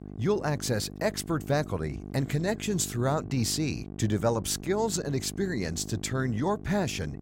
you'll access expert faculty and connections throughout DC to develop skills and experience to turn your passion